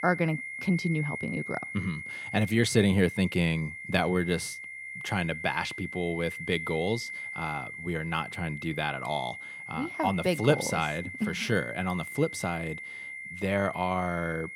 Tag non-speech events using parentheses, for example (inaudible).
are going to continue helping you grow. Mm-hmm. And if you're sitting here thinking that we're just trying to bash people with big goals uh, we are not trying to do that at all uh, on the flip goals. side for (laughs) sure and on the flip side there are